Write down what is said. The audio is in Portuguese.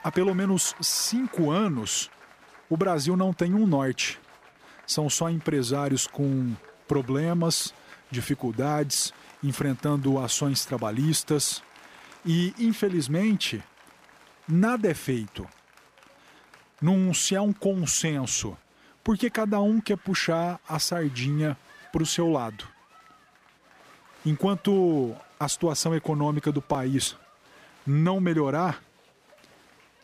há pelo menos cinco anos o Brasil não tem um norte, são só empresários com problemas, dificuldades, enfrentando ações trabalhistas e infelizmente nada é feito, não se há é um consenso, porque cada um quer puxar a sardinha para o seu lado. Enquanto a situação econômica do país não melhorar,